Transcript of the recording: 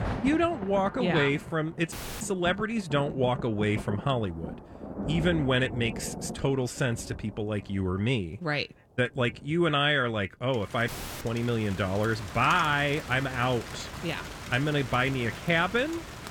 You don't walk yeah. away from it's celebrities don't walk away from Hollywood, even when it makes total sense to people like you or me. Right. That like you and I are like, Oh, if I twenty million dollars, bye, I'm out. Yeah. I'm gonna buy me a cabin